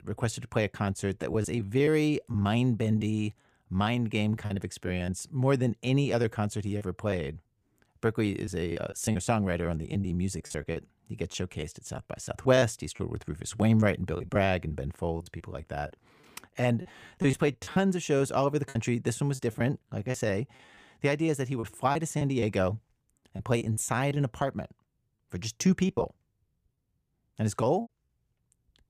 requested to play a concert that was a very mind bendy, mind game kind of experience, more than any other concert he ever played. Berkeley is a singer songwriter on the indie music circuit. He gets showcased at South by Southwest. He's toured with Rufus Wainwright and Billy Bragg and Ben Folds, people like that. And though he's played tons of shows all over the country, this one was different, like I say. The idea is that he would fly to San Diego and play inside an apartment for just two people. And his goal